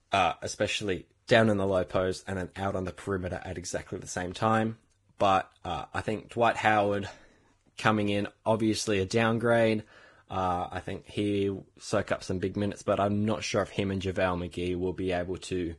uh, especially down in the low post and then out on the perimeter at exactly the same time. But uh, I think Dwight Howard coming in, obviously a downgrade. Uh, I think he soak up some big minutes, but I'm not sure if him and Javale McGee will be able to